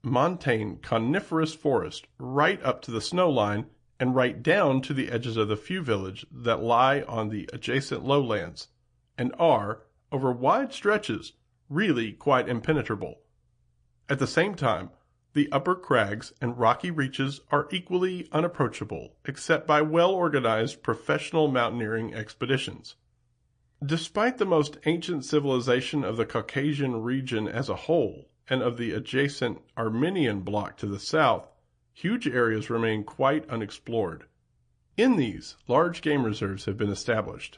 montane, coniferous forest, right up to the snow line and right down to the edges of the few villages that lie on the adjacent lowlands, and are, over wide stretches, really quite impenetrable. At the same time, the upper crags and rocky reaches are equally unapproachable except by well organized professional mountaineering expeditions. Despite the most ancient civilization of the Caucasian region as a whole and of the adjacent Armenian block to the south. Huge areas remain quite unexplored. In these, large game reserves have been established,